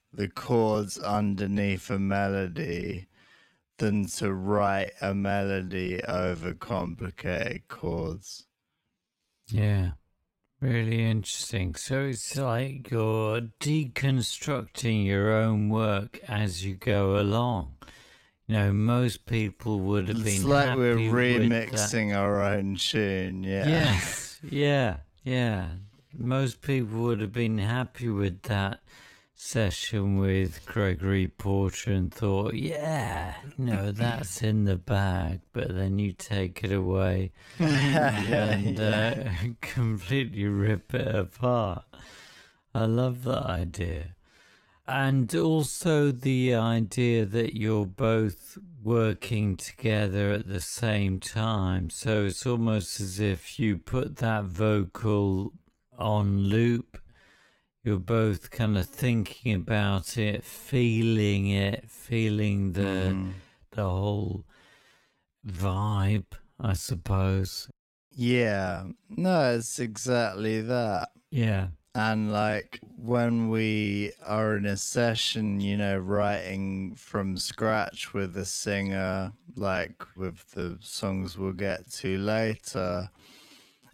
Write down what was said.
the chords underneath a melody than to write a melody over complicated chords yeah really interesting so it's like you're deconstructing your own work as you go along you know most people would have it's been like happy we're remixing with that. our own tune yeah yes, yeah yeah most people would have been happy with that session with gregory porter and thought yeah no that's in the bag but then you take it away and uh, yeah. completely rip it apart i love that idea and also the idea that you're both working together at the same time. So it's almost as if you put that vocal on loop. You're both kind of thinking about it, feeling it, feeling the, mm. the whole vibe, I suppose. Yeah. No, it's exactly that. Yeah. And like when we are in a session, you know, writing from scratch with a singer, like with the songs we'll get to later,